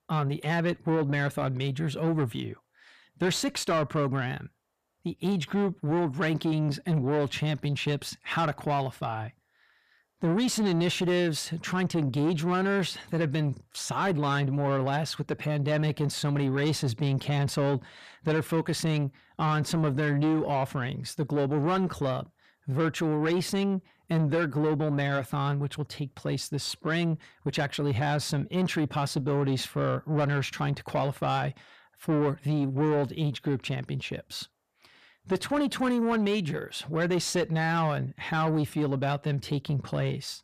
on the Abbott World Marathon Majors overview. Their six star program, the age group world rankings and world championships, how to qualify. The recent initiatives trying to engage runners that have been sidelined more or less with the pandemic and so many races being canceled that are focusing on some of their new offerings the Global Run Club, virtual racing, and their global marathon, which will take place this spring, which actually has some entry possibilities for runners trying to qualify. For the World Age Group Championships. The 2021 majors, where they sit now, and how we feel about them taking place.